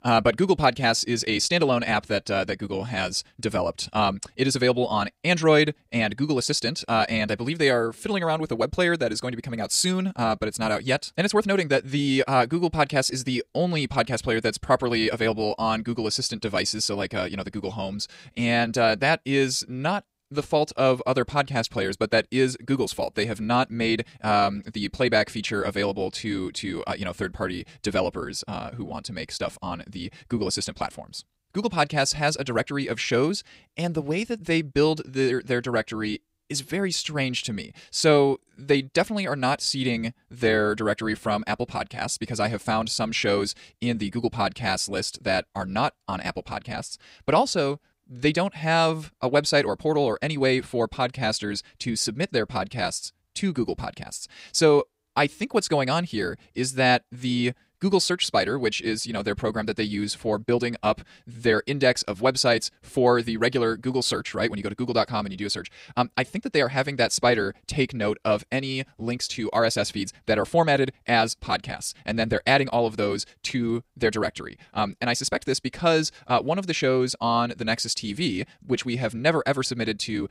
Uh, but Google Podcasts is a standalone app that uh, that Google has developed. Um, it is available on Android. And Google Assistant, uh, and I believe they are fiddling around with a web player that is going to be coming out soon, uh, but it's not out yet. And it's worth noting that the uh, Google Podcasts is the only podcast player that's properly available on Google Assistant devices. So, like uh, you know, the Google Homes, and uh, that is not the fault of other podcast players, but that is Google's fault. They have not made um, the playback feature available to to uh, you know third party developers uh, who want to make stuff on the Google Assistant platforms. Google Podcasts has a directory of shows, and the way that they build their their directory is very strange to me. So they definitely are not seeding, their directory from Apple Podcasts because I have found some shows in the Google Podcasts list that are not on Apple Podcasts, but also they don't have a website or a portal or any way for podcasters to submit their podcasts to Google Podcasts. So I think what's going on here is that the google search spider which is you know their program that they use for building up their index of websites for the regular google search right when you go to google.com and you do a search um, i think that they are having that spider take note of any links to rss feeds that are formatted as podcasts and then they're adding all of those to Their directory. Um, And I suspect this because uh, one of the shows on the Nexus TV, which we have never ever submitted to